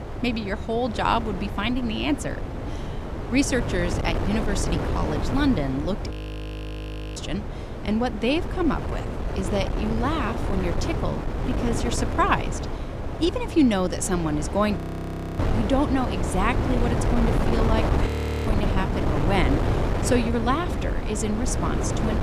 Maybe your whole job would be finding the answer. Researchers at University College London looked question, and what they've come up with is that you laugh when you're tickled because you're surprised. Even if you know that someone is going to you don't know exactly what it's going to feel like or going to happen or when, so your laughter is in response to an